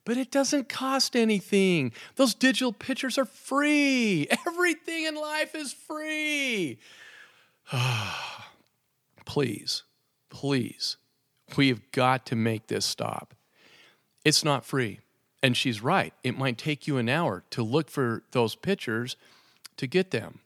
but it doesn't cost anything. Those digital pictures are free. Everything in life is free. please please we have got to make this stop it's not free and she's right it might take you an hour to look for those pictures to get them